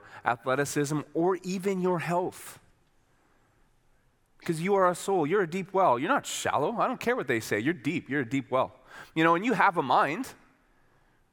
athleticism or even your health. Because you are a soul. You're a deep well. You're not shallow. I don't care what they say. You're deep. You're a deep well. You know, and you have a mind,